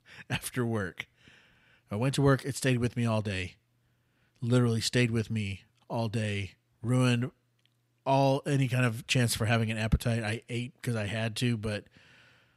after work i went to work it stayed with me all day literally stayed with me all day ruined all any kind of chance for having an appetite i ate because i had to but